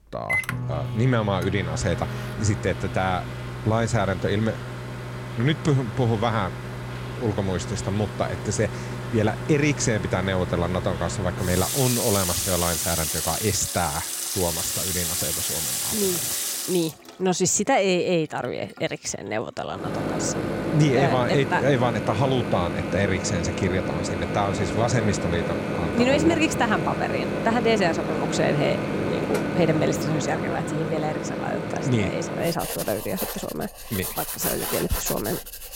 äh, nimenomaan ydinaseita. Ja sitten, että tämä lainsäädäntö ilme. No nyt puh- puhun vähän ulkomuistista, mutta että se vielä erikseen pitää neuvotella Naton kanssa, vaikka meillä on olemassa jo lainsäädäntö, joka estää tuomasta ydinaseita Suomen Niin, Niin. No siis sitä ei, ei, tarvitse erikseen neuvotella Naton kanssa. Niin, ei, vaan, eh, ei, että, ei, ei vaan, että halutaan, että erikseen se kirjataan sinne. Tämä on siis vasemmistoliiton kanta. Niin ollut. no esimerkiksi tähän paperiin, tähän DCA-sopimukseen, he, niin kuin, heidän mielestään se olisi järkevää, että siihen vielä erikseen laitettaisiin. Niin. Ei, ei, saa, ei, saa tuoda ydinasetta Suomeen, niin. vaikka se on jo kielletty Suomen